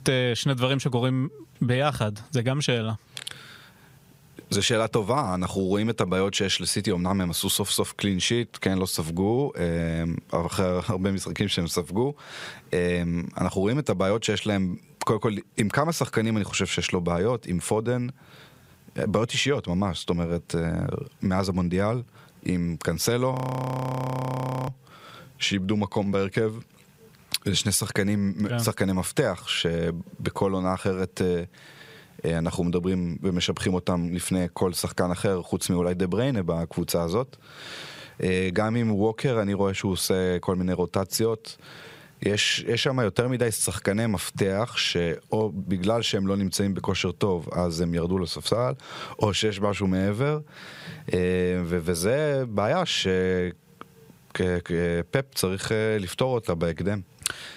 שני דברים שקורים ביחד, זה גם שאלה. זו שאלה טובה, אנחנו רואים את הבעיות שיש לסיטי, אמנם הם עשו סוף סוף קלין שיט, כן, לא ספגו, אבל אמ, אחרי הרבה משחקים שהם ספגו. אמ, אנחנו רואים את הבעיות שיש להם, קודם כל, עם כמה שחקנים אני חושב שיש לו בעיות, עם פודן, בעיות אישיות ממש, זאת אומרת, מאז המונדיאל. עם קנסלו, שאיבדו מקום בהרכב. זה שני שחקנים, okay. שחקני מפתח, שבכל עונה אחרת אנחנו מדברים ומשבחים אותם לפני כל שחקן אחר, חוץ מאולי דה בריינה בקבוצה הזאת. גם עם ווקר, אני רואה שהוא עושה כל מיני רוטציות. יש, יש שם יותר מדי שחקני מפתח, שאו בגלל שהם לא נמצאים בכושר טוב, אז הם ירדו לספסל, או שיש משהו מעבר. וזה בעיה, ש... פפ uh, צריך uh, לפתור אותה בהקדם.